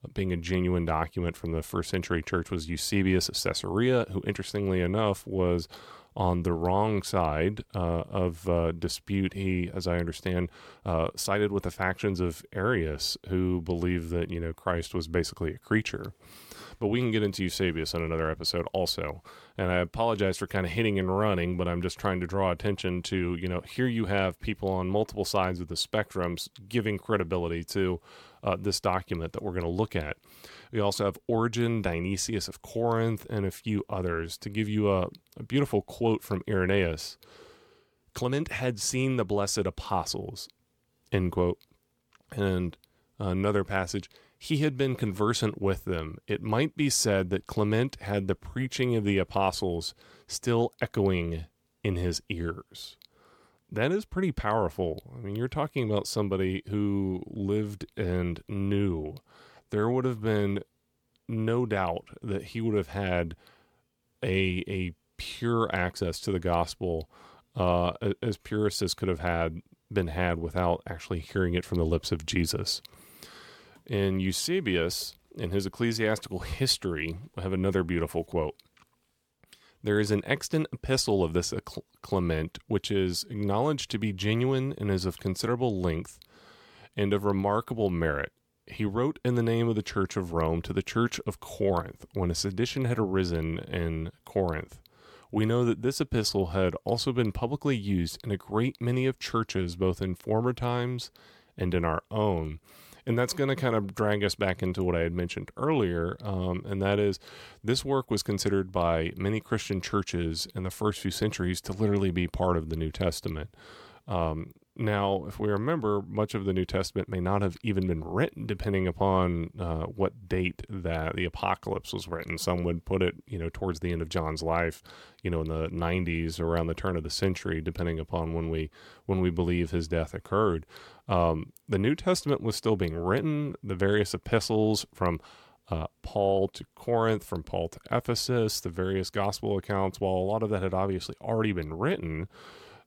being a genuine document from the first century church was eusebius of caesarea who interestingly enough was on the wrong side uh, of uh, dispute he as i understand uh, sided with the factions of arius who believed that you know christ was basically a creature but we can get into eusebius on in another episode also and i apologize for kind of hitting and running but i'm just trying to draw attention to you know here you have people on multiple sides of the spectrums giving credibility to uh, this document that we're going to look at. We also have Origen, Dionysius of Corinth, and a few others. To give you a, a beautiful quote from Irenaeus Clement had seen the blessed apostles, end quote. And another passage, he had been conversant with them. It might be said that Clement had the preaching of the apostles still echoing in his ears that is pretty powerful i mean you're talking about somebody who lived and knew there would have been no doubt that he would have had a, a pure access to the gospel uh, as purists could have had been had without actually hearing it from the lips of jesus and eusebius in his ecclesiastical history will have another beautiful quote there is an extant epistle of this Clement which is acknowledged to be genuine and is of considerable length and of remarkable merit. He wrote in the name of the Church of Rome to the Church of Corinth when a sedition had arisen in Corinth. We know that this epistle had also been publicly used in a great many of churches both in former times and in our own and that's going to kind of drag us back into what i had mentioned earlier um and that is this work was considered by many christian churches in the first few centuries to literally be part of the new testament um now, if we remember much of the New Testament may not have even been written depending upon uh, what date that the apocalypse was written. Some would put it you know towards the end of john 's life you know in the 90s around the turn of the century, depending upon when we when we believe his death occurred. Um, the New Testament was still being written, the various epistles from uh, Paul to Corinth, from Paul to Ephesus, the various gospel accounts while a lot of that had obviously already been written.